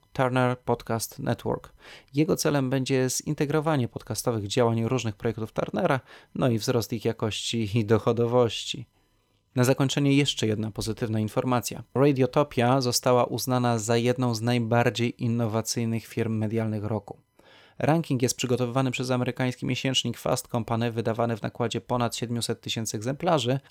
Turner Podcast Network. Jego celem będzie zintegrowanie podcastowych działań różnych projektów Turnera, no i wzrost ich jakości i dochodowości. Na zakończenie, jeszcze jedna pozytywna informacja. Radiotopia została uznana za jedną z najbardziej innowacyjnych firm medialnych roku. Ranking jest przygotowywany przez amerykański miesięcznik Fast Company, wydawany w nakładzie ponad 700 tysięcy egzemplarzy,